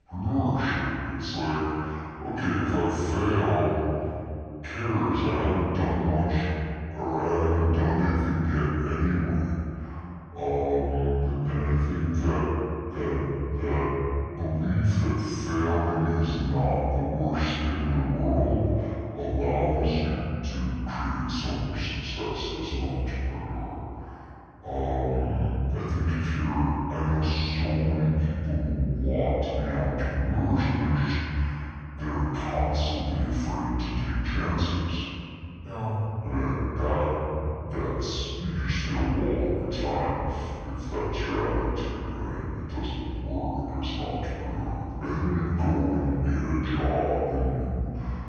It's like, okay, if I fail, who cares? I haven't done much, or I haven't done anything yet, anyway. Um, and I think that that that belief that failing is not the worst thing in the world allows you to create so much success as an entrepreneur. Um I think if you're I know so many people who want to be entrepreneurs and they're just they're constantly afraid to take chances. Yeah. And at that that's you just hit a wall every time if if that's your attitude, right? It doesn't work as an entrepreneur. Then you go and you get a job and you